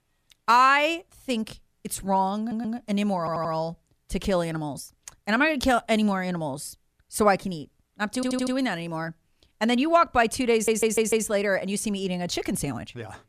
I think it's wrong and immoral to kill animals. And I'm not going to kill any more animals so I can eat. Not doing that anymore. And then you walk by two days later and you see me eating a chicken sandwich.